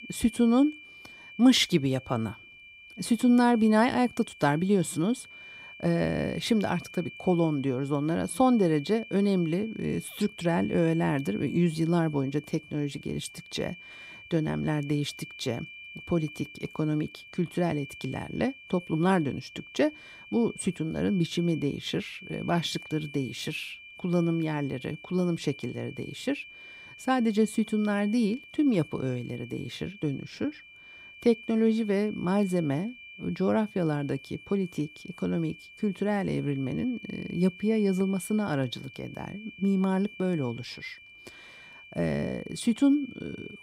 sütunun mış gibi yapanı. Sütunlar binayı ayakta tutar biliyorsunuz. şimdi artık da kolon diyoruz onlara. Son derece önemli strüktürel öğelerdir ve yüzyıllar boyunca teknoloji geliştikçe, dönemler değiştikçe politik, ekonomik, kültürel etkilerle toplumlar dönüştükçe bu sütunların biçimi değişir, başlıkları değişir, kullanım yerleri, kullanım şekilleri değişir. Sadece sütunlar değil tüm yapı öğeleri değişir, dönüşür. Teknoloji ve malzeme coğrafyalardaki politik, ekonomik, kültürel evrilmenin yapıya yazılmasına aracılık eder. Mimarlık böyle oluşur. Sütun